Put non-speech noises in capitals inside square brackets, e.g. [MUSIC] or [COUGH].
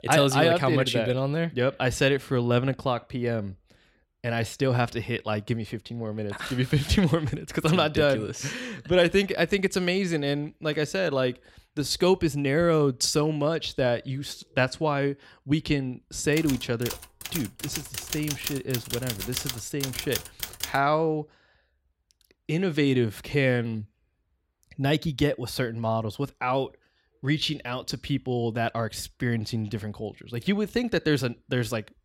It tells I, you I like how much you've that. been on there. Yep, I set it for 11 o'clock p.m., and I still have to hit like give me 15 more minutes. [LAUGHS] give me 15 more minutes because [LAUGHS] I'm not ridiculous. done. [LAUGHS] but I think I think it's amazing. And like I said, like the scope is narrowed so much that you. That's why we can say to each other, dude, this is the same shit as whatever. This is the same shit. How innovative can Nike get with certain models without? reaching out to people that are experiencing different cultures. Like you would think that there's a there's like